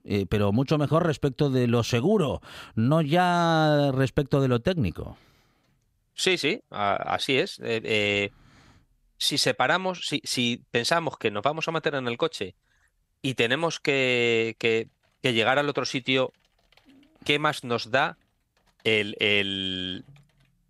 eh, pero mucho mejor respecto de lo seguro, no ya respecto de lo técnico. Sí, sí, así es. Eh, eh, si separamos, si, si pensamos que nos vamos a meter en el coche y tenemos que, que, que llegar al otro sitio, ¿qué más nos da el... el...